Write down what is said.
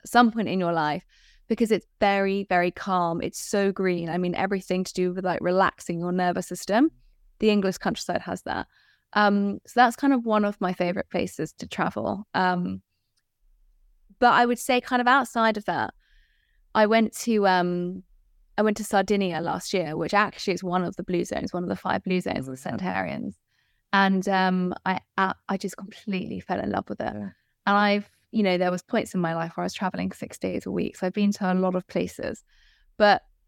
at some point in your life because it's very, very calm. It's so green. I mean, everything to do with like relaxing your nervous system, the English countryside has that. Um, so, that's kind of one of my favorite places to travel. Um, but I would say, kind of outside of that, I went to um, I went to Sardinia last year, which actually is one of the blue zones, one of the five blue zones of the Centurions. and um, i I just completely fell in love with it. And I've you know, there was points in my life where I was traveling six days a week. so I've been to a lot of places. but